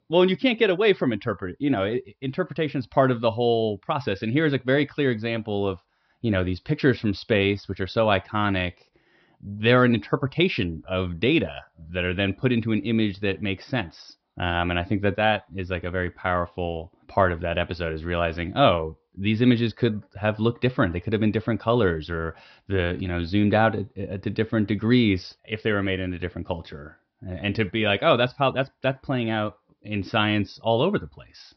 Well, and you can't get away from interpret. You know, interpretation is part of the whole process. And here's a very clear example of you know these pictures from space, which are so iconic. They're an interpretation of data that are then put into an image that makes sense. Um, and I think that that is like a very powerful part of that episode is realizing, oh, these images could have looked different. They could have been different colors, or the you know zoomed out to at, at different degrees if they were made in a different culture. And to be like, oh, that's that's that's playing out in science all over the place,